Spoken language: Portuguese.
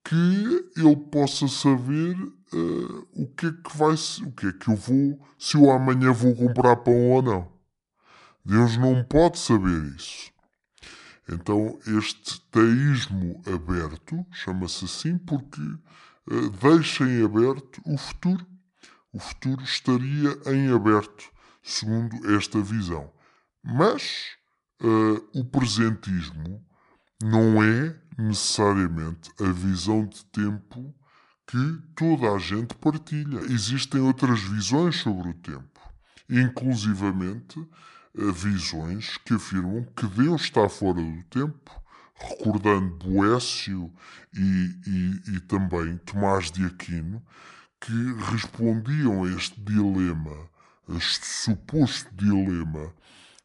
que Ele possa saber uh, o que é que vai, o que é que eu vou, se eu amanhã vou comprar pão ou não. Deus não pode saber isso. Então este teísmo aberto chama-se assim porque uh, deixa em aberto o futuro. O futuro estaria em aberto segundo esta visão. Mas uh, o presentismo não é necessariamente a visão de tempo. Que toda a gente partilha. Existem outras visões sobre o tempo, inclusivamente visões que afirmam que Deus está fora do tempo, recordando Boécio e, e, e também Tomás de Aquino, que respondiam a este dilema, a este suposto dilema